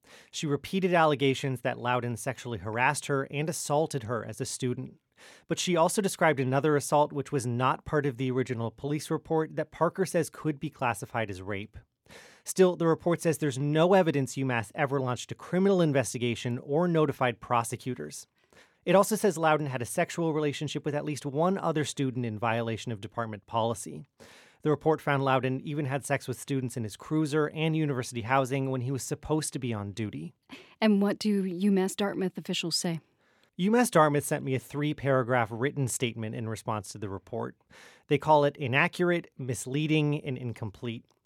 She repeated allegations that Loudon sexually harassed her and assaulted her as a student. But she also described another assault, which was not part of the original police report, that Parker says could be classified as rape. Still, the report says there's no evidence UMass ever launched a criminal investigation or notified prosecutors. It also says Loudon had a sexual relationship with at least one other student in violation of department policy. The report found Loudon even had sex with students in his cruiser and university housing when he was supposed to be on duty. And what do UMass Dartmouth officials say? UMass Dartmouth sent me a three-paragraph written statement in response to the report. They call it inaccurate, misleading, and incomplete.